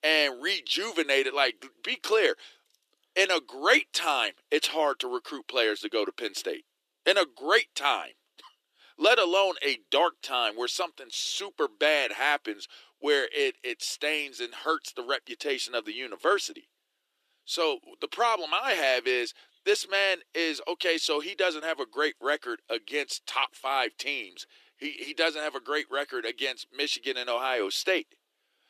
and rejuvenated like be clear in a great time, it's hard to recruit players to go to Penn State. In a great time, let alone a dark time where something super bad happens, where it, it stains and hurts the reputation of the university. So, the problem I have is this man is okay, so he doesn't have a great record against top five teams, he, he doesn't have a great record against Michigan and Ohio State.